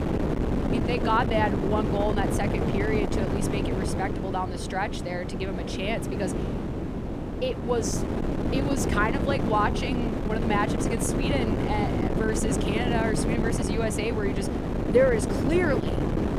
I mean, thank God they had one goal in that second period to at least make it respectable down the stretch there to give them a chance because it was it was kind of like watching one of the matchups against Sweden at, versus Canada or Sweden versus USA where you just there is clearly